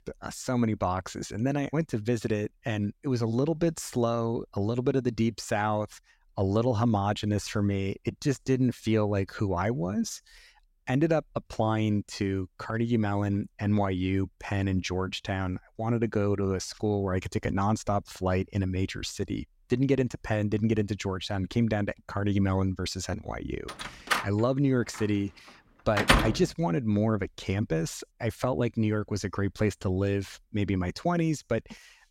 so many boxes and then i went to visit it and it was a little bit slow a little bit of the deep south a little homogenous for me it just didn't feel like who i was Ended up applying to Carnegie Mellon, NYU, Penn, and Georgetown. I wanted to go to a school where I could take a nonstop flight in a major city. Didn't get into Penn, didn't get into Georgetown, came down to Carnegie Mellon versus NYU. I love New York City, but I just wanted more of a campus. I felt like New York was a great place to live, maybe in my 20s, but